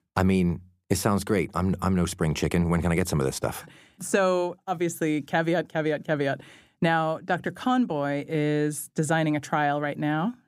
I mean, it sounds great. I'm I'm no spring chicken. When can I get some of this stuff? So, obviously caveat caveat caveat. Now, Dr. Conboy is designing a trial right now.